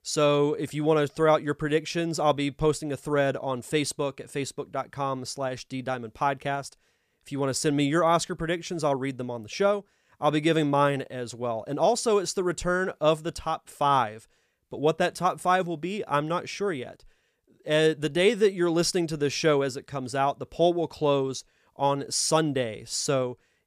So if you want to throw out your predictions, I'll be posting a thread on Facebook at facebook.com slash ddiamondpodcast. If you want to send me your Oscar predictions, I'll read them on the show. I'll be giving mine as well. And also it's the return of the top five, but what that top five will be, I'm not sure yet. Uh, the day that you're listening to the show as it comes out, the poll will close on Sunday. So